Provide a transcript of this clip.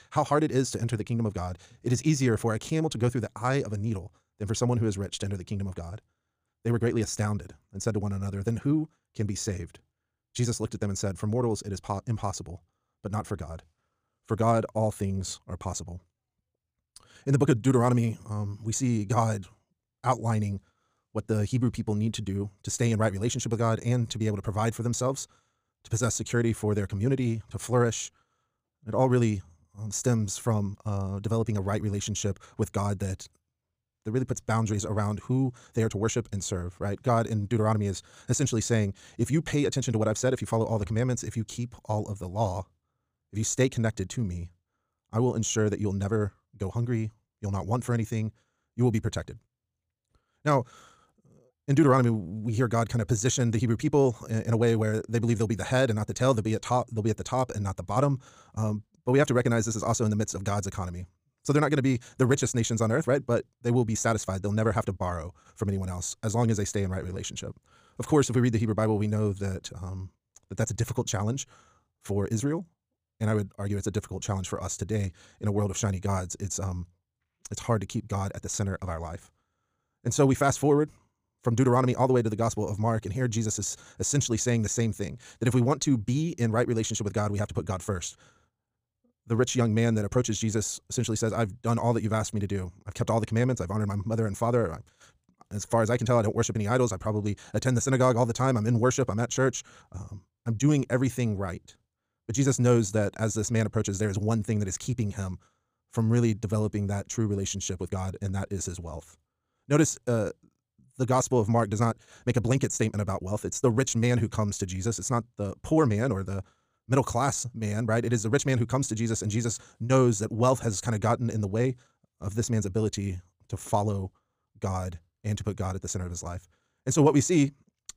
how hard it is to enter the kingdom of God. It is easier for a camel to go through the eye of a needle than for someone who is rich to enter the kingdom of God. They were greatly astounded and said to one another, Then who can be saved? Jesus looked at them and said, For mortals it is impossible, but not for God. For God all things are possible. In the book of Deuteronomy, um, we see God outlining what the Hebrew people need to do to stay in right relationship with God and to be able to provide for themselves, to possess security for their community, to flourish. It all really stems from uh, developing a right relationship with God that. That really puts boundaries around who they are to worship and serve, right? God in Deuteronomy is essentially saying if you pay attention to what I've said, if you follow all the commandments, if you keep all of the law, if you stay connected to me, I will ensure that you'll never go hungry, you'll not want for anything, you will be protected. Now, in Deuteronomy, we hear God kind of position the Hebrew people in a way where they believe they'll be the head and not the tail; they'll be at top, they'll be at the top and not the bottom. Um, but we have to recognize this is also in the midst of God's economy, so they're not going to be the richest nations on earth, right? But they will be satisfied; they'll never have to borrow from anyone else as long as they stay in right relationship. Of course, if we read the Hebrew Bible, we know that. Um, that that's a difficult challenge for israel and i would argue it's a difficult challenge for us today in a world of shiny gods it's, um, it's hard to keep god at the center of our life and so we fast forward from deuteronomy all the way to the gospel of mark and here jesus is essentially saying the same thing that if we want to be in right relationship with god we have to put god first the rich young man that approaches jesus essentially says i've done all that you've asked me to do i've kept all the commandments i've honored my mother and father as far as i can tell i don't worship any idols i probably attend the synagogue all the time i'm in worship i'm at church um, i'm doing everything right but jesus knows that as this man approaches there is one thing that is keeping him from really developing that true relationship with God, and that is his wealth. Notice uh, the Gospel of Mark does not make a blanket statement about wealth. It's the rich man who comes to Jesus, it's not the poor man or the middle class man, right? It is the rich man who comes to Jesus, and Jesus knows that wealth has kind of gotten in the way of this man's ability to follow God and to put god at the center of his life and so what we see